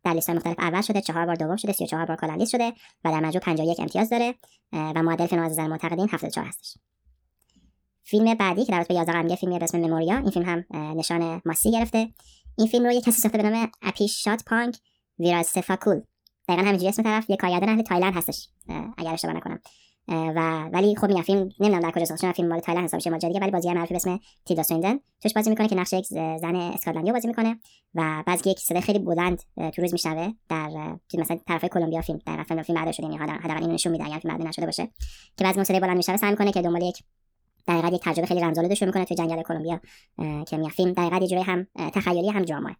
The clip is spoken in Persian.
در لیست های مختلف اول شده چهار بار دوم شده 34 بار کالن لیست شده و در مجموع 51 امتیاز داره و معدل فیلم رو از نظر معتقدین 74 هستش فیلم بعدی که در به 11 قرمگه فیلمیه به اسم مموریا این فیلم هم نشان ماسی گرفته این فیلم رو یک کسی ساخته به نام اپی شات پانک ویرا سفا کول دقیقا همینجوری اسم طرف یک کارگردان اهل تایلند هستش اگر اشتباه نکنم و ولی خب میگم فیلم نمیدونم در کجا ساخته شده فیلم مال تایلند هستم میشه مال جای دیگه ولی بازیگر معروفی به اسم تیلدا سویندن توش بازی میکنه که نقش یک زن اسکادلندیو بازی میکنه و باز یک صدای خیلی بلند تو روز میشنوه در مثلا طرفای کلمبیا فیلم در فیلم, فیلم بعدا شده یعنی حداقل اینو نشون میده اگر فیلم بعدا نشده باشه که بعضی اون صدا بلند میشه سعی میکنه که دنبال یک در حقیقت یک تجربه خیلی رمزالو دو شروع میکنه توی جنگل کلمبیا که میگه فیلم در حقیقت یه جورایی هم تخیلی هم دراما